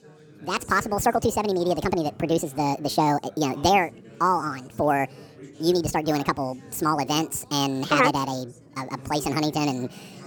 that's possible. Circle 270 media, the company that produces the the show, you know they're all on for you need to start doing a couple small events and have uh-huh. it at a, a, a place in Huntington and